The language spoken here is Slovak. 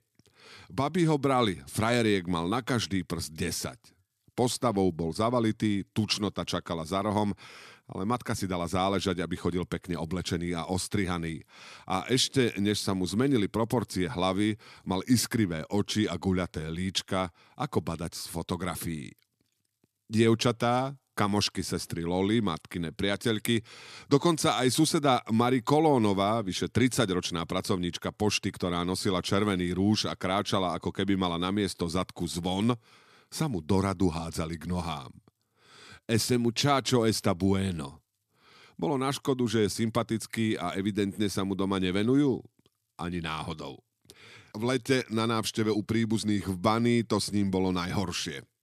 Babi ho brali, frajeriek mal na každý prst desať postavou bol zavalitý, tučnota čakala za rohom, ale matka si dala záležať, aby chodil pekne oblečený a ostrihaný. A ešte, než sa mu zmenili proporcie hlavy, mal iskrivé oči a guľaté líčka, ako badať z fotografií. Dievčatá, kamošky sestry Loli, matkine priateľky, dokonca aj suseda Mari Kolónova, vyše 30-ročná pracovníčka pošty, ktorá nosila červený rúž a kráčala, ako keby mala na miesto zadku zvon, Samu doradu hádzali k nohám. Ese mu čáčo esta bueno. Bolo na škodu, že je sympatický a evidentne sa mu doma nevenujú? Ani náhodou. V lete na návšteve u príbuzných v baní to s ním bolo najhoršie.